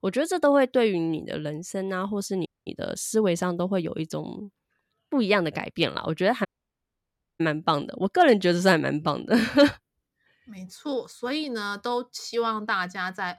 我觉得这都会对于你的人生啊，或是你的思维上都会有一种。不一样的改变了，我觉得还蛮棒的。我个人觉得是还蛮棒的，没错。所以呢，都希望大家在